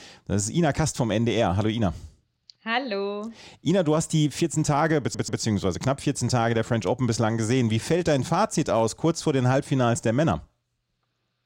Das ist Ina Kast vom NDR. Hallo Ina. Hallo. Ina, du hast die 14 Tage bzw. knapp 14 Tage der French Open bislang gesehen. Wie fällt dein Fazit aus kurz vor den Halbfinals der Männer?